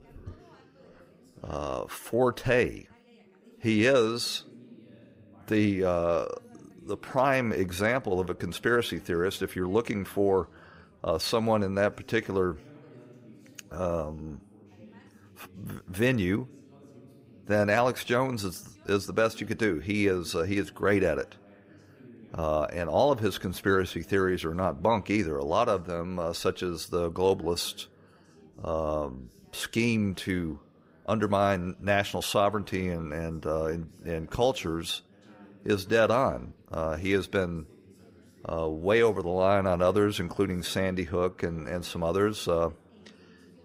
uh, forte. He is. The uh, the prime example of a conspiracy theorist, if you're looking for uh, someone in that particular um, v- venue, then Alex Jones is is the best you could do. He is uh, he is great at it, uh, and all of his conspiracy theories are not bunk either. A lot of them, uh, such as the globalist um, scheme to undermine national sovereignty and and and uh, cultures is dead on uh, he has been uh, way over the line on others including sandy hook and and some others uh